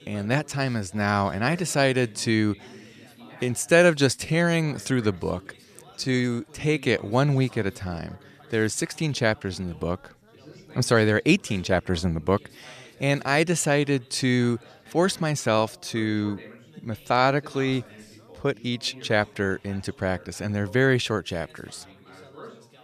And that time is now, and I decided to, instead of just tearing through the book, to take it one week at a time. There are 16 chapters in the book. I'm sorry, there are 18 chapters in the book. And I decided to force myself to methodically put each chapter into practice and they're very short chapters.